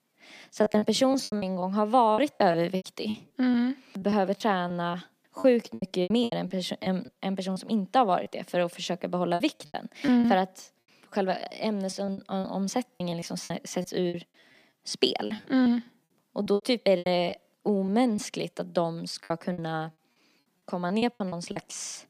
Så att en person som en gång har varit överviktig mm. behöver träna Sjukt mycket mer än en, en, en person som inte har varit det för att försöka behålla vikten. Mm. För att själva ämnesomsättningen liksom sätts ur spel. Mm. Och då typ är det omänskligt att de ska kunna komma ner på någon slags